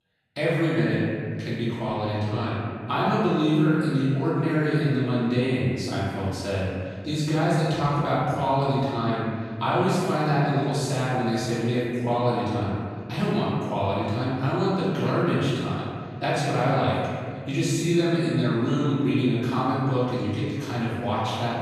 Every minute can be quality time. I'm a believer in the ordinary and the mundane, Seinfeld said. These guys that talk about quality time, I always find that a little sad when they say we have quality time. I don't want quality time, I want the garbage time. That's what I like. You just see them in their room reading a comic book, and you get to kind of watch that